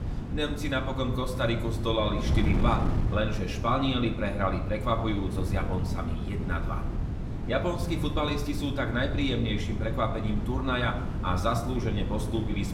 Nemci napokon Kostariku zdolali 4-2, lenže Španieli prehrali prekvapujúco s Japoncami 1-2. Japonskí futbalisti sú tak najpríjemnejším prekvapením turnaja a zaslúžene postúpili z